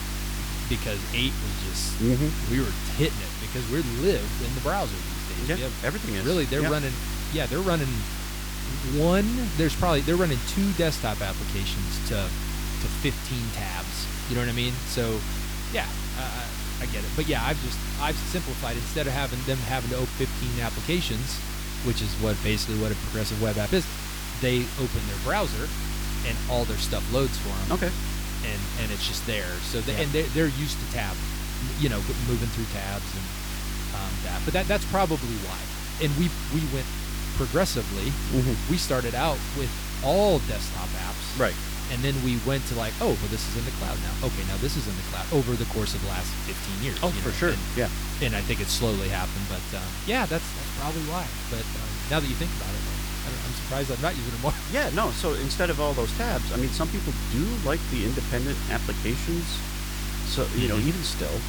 because eight was just mm-hmm. we were hitting it because we live in the browser these days. Yep. We have everything. Is. Really, they're yep. running. Yeah, they're running one there's probably they're running two desktop applications to to 15 tabs you know what i mean so yeah uh, I, I get it but yeah i've just i've simplified instead of having them having to open 15 applications which is what basically what a progressive web app is they open their browser and all their stuff loads for them okay and and it's just there so they, yeah. and they they're used to tab you know moving through tabs and um that but that that's probably why and we we went Progressively, mm-hmm. we started out with all desktop apps, right? And then we went to like, oh, well, this is in the cloud now. Okay, now this is in the cloud. Over the course of the last fifteen years, oh, you know? for sure, and, yeah. And I think it slowly happened. But um, yeah, that's that's probably why. But um, now that you think about it, like, I don't, I'm surprised I'm not using them more. yeah, no. So instead of all those tabs, I mean, some people do like the independent applications. So you mm-hmm. know, even still,